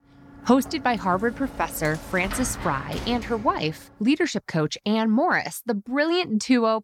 Hosted by Harvard professor Frances Fry and her wife, leadership coach Anne Morris, the brilliant duo